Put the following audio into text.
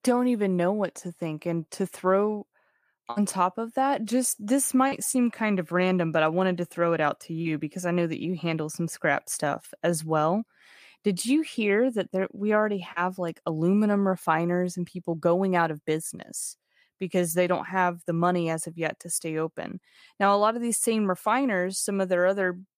don't even know what to think. And to throw on top of that, just this might seem kind of random, but I wanted to throw it out to you because I know that you handle some scrap stuff as well. Did you hear that there, we already have like aluminum refiners and people going out of business because they don't have the money as of yet to stay open? Now, a lot of these same refiners, some of their other